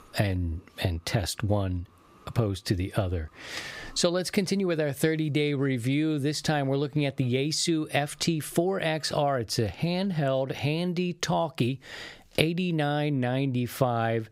and and test one opposed to the other so let's continue with our 30 day review this time we're looking at the yasu ft4xr it's a handheld handy talkie